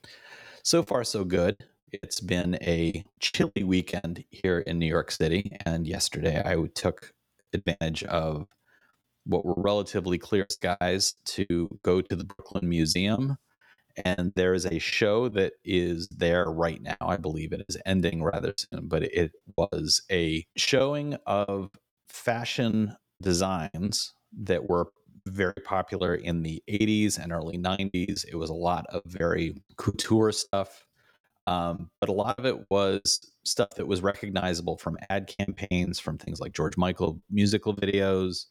So far, so good. It's been a chilly weekend here in New York City. And yesterday I took advantage of what were relatively clear skies to go to the Brooklyn Museum? And there is a show that is there right now. I believe it is ending rather soon, but it was a showing of fashion designs that were very popular in the 80s and early 90s. It was a lot of very couture stuff, um, but a lot of it was stuff that was recognizable from ad campaigns, from things like George Michael musical videos.